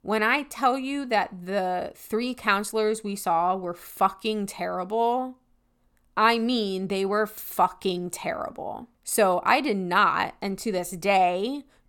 when I tell you that the three counselors we saw were fucking terrible, I mean they were fucking terrible. So I did not, and to this day,